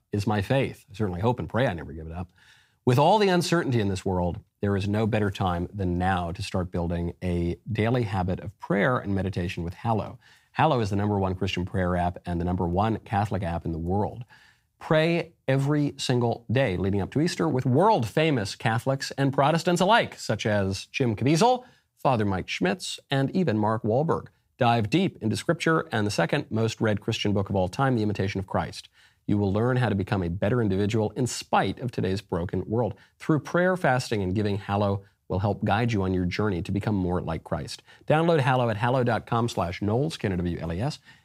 is my faith. I certainly hope and pray I never give it up. With all the uncertainty in this world, there is no better time than now to start building a daily habit of prayer and meditation with Hallow. Hallow is the number one Christian prayer app and the number one Catholic app in the world. Pray every single day leading up to Easter with world-famous Catholics and Protestants alike, such as Jim Cabezel, Father Mike Schmitz, and even Mark Wahlberg. Dive deep into scripture and the second most read Christian book of all time, The Imitation of Christ. You will learn how to become a better individual in spite of today's broken world. Through prayer, fasting, and giving, Hallow will help guide you on your journey to become more like Christ. Download Hallow at Hallow.com slash Knowles,